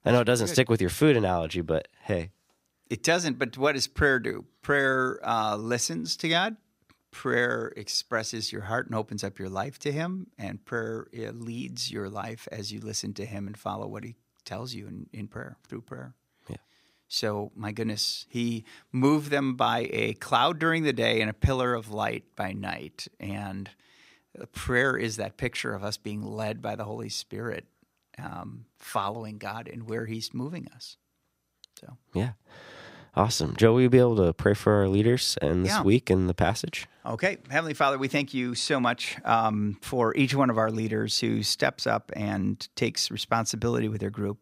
I know it doesn't good. stick with your food analogy, but hey. It doesn't. But what does prayer do? Prayer uh, listens to God. Prayer expresses your heart and opens up your life to Him, and prayer leads your life as you listen to Him and follow what He tells you in, in prayer, through prayer. Yeah. So, my goodness, He moved them by a cloud during the day and a pillar of light by night. And prayer is that picture of us being led by the Holy Spirit, um, following God and where He's moving us. So, yeah awesome joe will you be able to pray for our leaders and this yeah. week in the passage okay heavenly father we thank you so much um, for each one of our leaders who steps up and takes responsibility with their group